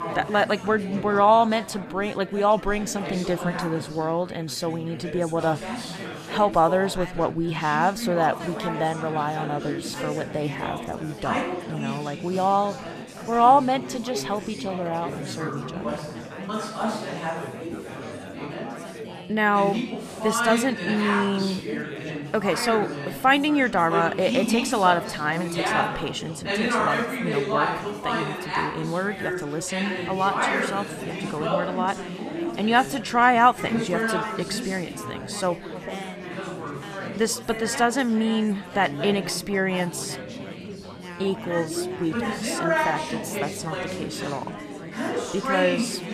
That like we're we're all meant to bring like we all bring something different to this world and so we need to be able to help others with what we have so that we can then rely on others for what they have that we don't, you know? Like we all we're all meant to just help each other out and serve each other. Now this doesn't mean okay so finding your dharma it, it takes a lot of time and it takes a lot of patience and it takes a lot of you know work that you have to do inward you have to listen a lot to yourself you have to go inward a lot and you have to try out things you have to experience things so this but this doesn't mean that inexperience equals weakness in fact it's that's not the case at all because